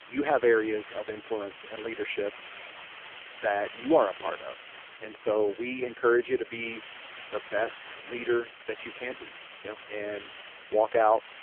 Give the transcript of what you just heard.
you have areas of influence and leadership that you are a part of and so we encourage you to be the best leader that you can be yeah and walk out